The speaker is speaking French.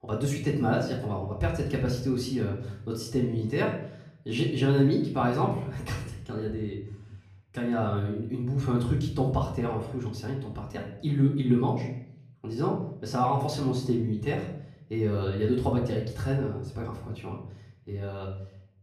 on va de suite être malade, c'est-à-dire qu'on va, on va perdre cette capacité aussi euh, notre système immunitaire. J'ai, j'ai un ami qui par exemple, quand il quand y a des. il y a un, une, une bouffe, un truc qui tombe par terre, un fruit, j'en sais rien, il tombe par terre, il le il le mange en disant ben, ça va renforcer mon système immunitaire, et il euh, y a deux, trois bactéries qui traînent, c'est pas grave quoi, tu vois. Hein, et,